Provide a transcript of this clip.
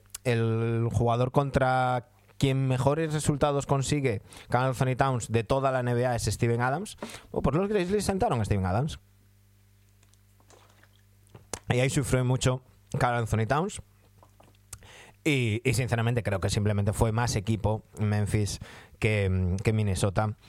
el jugador contra. Quien mejores resultados consigue Carl Anthony Towns de toda la NBA es Steven Adams? Oh, pues los Grizzlies sentaron a Steven Adams. Y ahí sufrió mucho Carl Anthony Towns. Y, y sinceramente creo que simplemente fue más equipo Memphis que, que Minnesota.